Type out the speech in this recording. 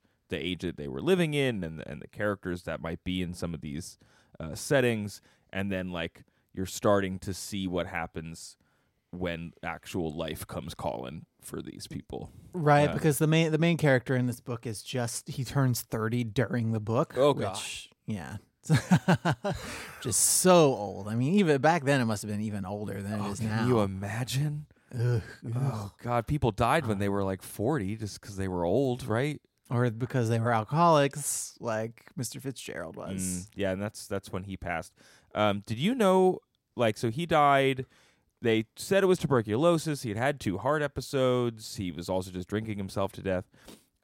the age that they were living in and, and the characters that might be in some of these uh, settings and then like you're starting to see what happens when actual life comes calling for these people right uh, because the main, the main character in this book is just he turns 30 during the book. Oh gosh yeah. just so old. I mean, even back then, it must have been even older than oh, it is can now. You imagine? Ugh. Oh God, people died when they were like forty just because they were old, right? Or because they were alcoholics, like Mister Fitzgerald was. Mm, yeah, and that's that's when he passed. Um, did you know? Like, so he died. They said it was tuberculosis. He had had two heart episodes. He was also just drinking himself to death.